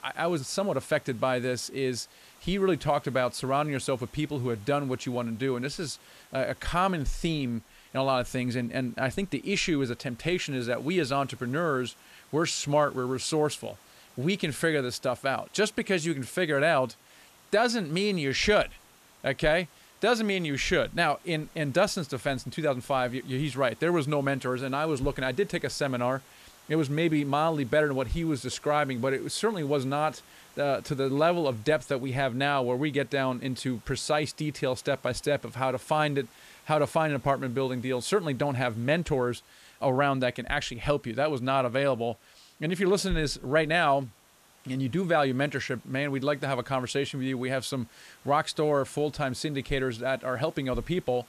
I, I was somewhat affected by this, is he really talked about surrounding yourself with people who have done what you want to do, and this is a common theme in a lot of things, and, and I think the issue is a temptation is that we as entrepreneurs, we're smart, we're resourceful. We can figure this stuff out. Just because you can figure it out doesn't mean you should. Okay, doesn't mean you should now in in Dustin's defense in 2005. He's right. There was no mentors and I was looking I did take a seminar. It was maybe mildly better than what he was describing, but it certainly was not the, to the level of depth that we have now where we get down into precise detail step by step of how to find it, how to find an apartment building deal certainly don't have mentors around that can actually help you that was not available. And if you're listening to this right now. And you do value mentorship, man. We'd like to have a conversation with you. We have some star full-time syndicators that are helping other people